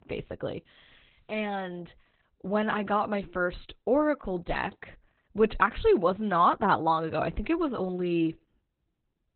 basically. And when I got my first oracle deck, which actually was not that long ago. I think it was only